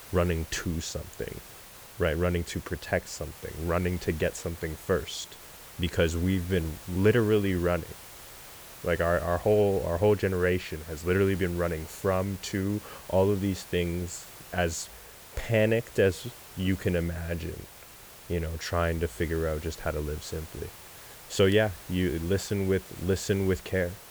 running to something right running to protect something running to get something first because we've been literally running like our, our whole our whole generation has literally been running from to all of these things as panicked as you can imagine, you know, trying to figure out just how to live simply. So yeah, you listen with listen with care.